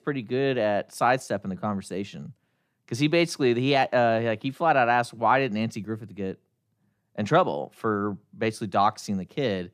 pretty good at sidestepping the conversation, because he basically he had, uh, like he flat out asked why did Nancy Griffith get in trouble for basically doxing the kid,